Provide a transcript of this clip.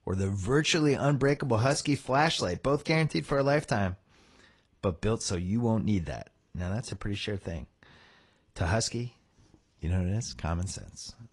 or the virtually unbreakable Husky Flashlight, both guaranteed for a lifetime, but built so you won't need that. Now, that's a pretty sure thing. To Husky, you know what it is? Common sense.